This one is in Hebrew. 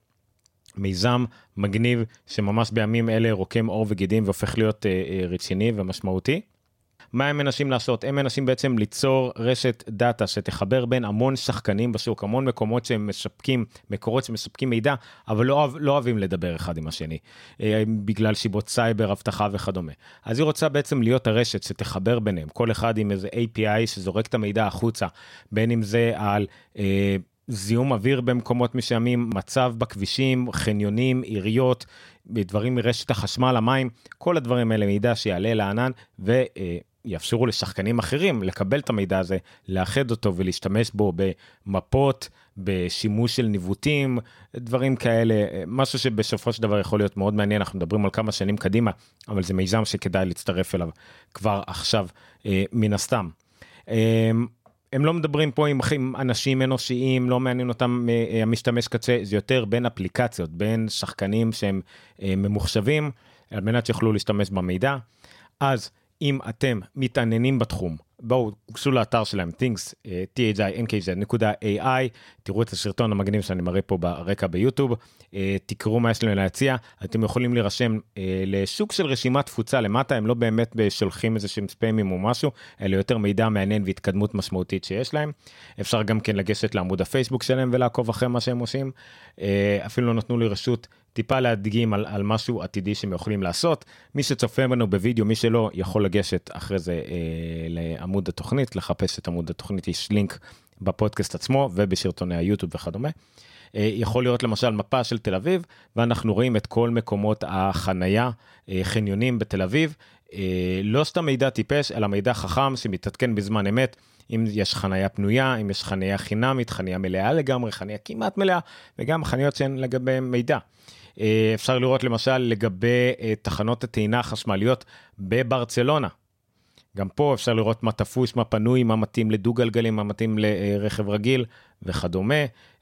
מיזם מגניב שממש בימים אלה רוקם עור וגידים והופך להיות uh, רציני ומשמעותי. מה הם מנסים לעשות? הם מנסים בעצם ליצור רשת דאטה שתחבר בין המון שחקנים בשוק, המון מקומות שהם משפקים, מקורות שמספקים מידע, אבל לא, אוהב, לא אוהבים לדבר אחד עם השני, בגלל שיבות סייבר, אבטחה וכדומה. אז היא רוצה בעצם להיות הרשת שתחבר ביניהם, כל אחד עם איזה API שזורק את המידע החוצה, בין אם זה על אה, זיהום אוויר במקומות מסוימים, מצב בכבישים, חניונים, עיריות, דברים מרשת החשמל, המים, כל הדברים האלה, מידע שיעלה לענן, ו... אה, יאפשרו לשחקנים אחרים לקבל את המידע הזה, לאחד אותו ולהשתמש בו במפות, בשימוש של ניווטים, דברים כאלה, משהו שבסופו של דבר יכול להיות מאוד מעניין, אנחנו מדברים על כמה שנים קדימה, אבל זה מיזם שכדאי להצטרף אליו כבר עכשיו, אה, מן הסתם. אה, הם לא מדברים פה עם אנשים אנושיים, לא מעניין אותם המשתמש אה, קצה, זה יותר בין אפליקציות, בין שחקנים שהם אה, ממוחשבים, על מנת שיכלו להשתמש במידע. אז... אם אתם מתעניינים בתחום, בואו, הוגשו לאתר שלהם, things t h uh, תראו את השרטון המגניב שאני מראה פה ברקע ביוטיוב, uh, תקראו מה יש לנו להציע, אתם יכולים להירשם uh, לשוק של רשימת תפוצה למטה, הם לא באמת שולחים איזה שהם ספיימים או משהו, אלא יותר מידע מעניין והתקדמות משמעותית שיש להם. אפשר גם כן לגשת לעמוד הפייסבוק שלהם ולעקוב אחרי מה שהם מושים, uh, אפילו לא נתנו לי רשות. טיפה להדגים על, על משהו עתידי שהם יכולים לעשות. מי שצופה בנו בווידאו, מי שלא, יכול לגשת אחרי זה אה, לעמוד התוכנית, לחפש את עמוד התוכנית, יש לינק בפודקאסט עצמו ובשרטוני היוטיוב וכדומה. אה, יכול להיות למשל מפה של תל אביב, ואנחנו רואים את כל מקומות החנייה, אה, חניונים בתל אביב. אה, לא סתם מידע טיפש, אלא מידע חכם שמתעדכן בזמן אמת, אם יש חנייה פנויה, אם יש חנייה חינמית, חניה מלאה לגמרי, חניה כמעט מלאה, וגם חניות שאין לגביהן מידע אפשר לראות למשל לגבי תחנות הטעינה החשמליות בברצלונה. גם פה אפשר לראות מה תפוש, מה פנוי, מה מתאים לדו גלגלים, מה מתאים לרכב רגיל וכדומה.